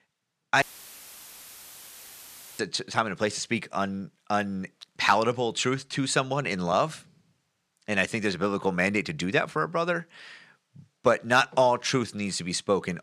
is a t- time and a place to speak un unpalatable truth to someone in love and I think there's a biblical mandate to do that for a brother. But not all truth needs to be spoken